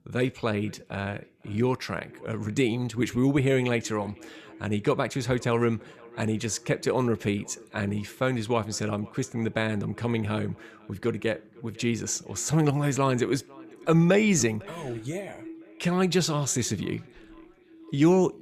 they played uh, your track uh, "Redeemed," which we will be hearing later on. And he got back to his hotel room, and he just kept it on repeat. And he phoned his wife and said, "I'm quitting the band. I'm coming home. We've got to get with Jesus or something along those lines." It was amazing. Oh yeah! Can I just ask this of you?